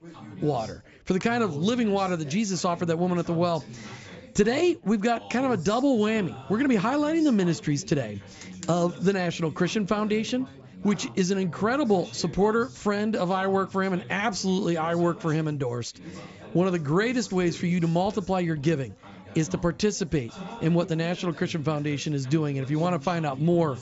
water, for the kind of living water that Jesus offered that woman at the well. Today, we've got kind of a double whammy. We're going to be highlighting the ministries today of the National Christian Foundation which is an incredible supporter friend of i work for him and absolutely i work for him endorsed one of the greatest ways for you to multiply your giving is to participate in what the national christian foundation is doing and if you want to find out more